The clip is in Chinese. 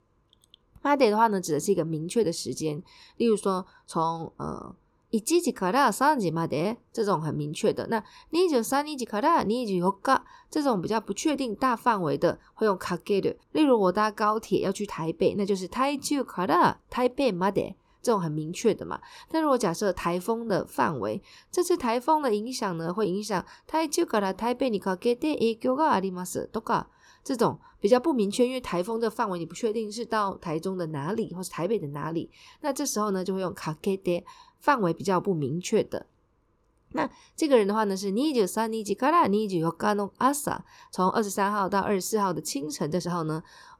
马德的话呢，指的是一个明确的时间，例如说从呃一吉级卡拉三吉马德这种很明确的。那你就三二级卡拉你就有个这种比较不确定、大范围的，会用 kage 的。例如我搭高铁要去台北，那就是台 a i j 台北 a r a t a i 这种很明确的嘛，但如果假设台风的范围，这次台风的影响呢，会影响台北，你搞给点，影九个阿里玛斯都个这种比较不明确，因为台风的范围你不确定是到台中的哪里，或是台北的哪里。那这时候呢，就会用卡给点范围比较不明确的。那这个人的话呢，是尼久三尼吉卡拉尼久和卡诺从二十三号到二十四号的清晨的时候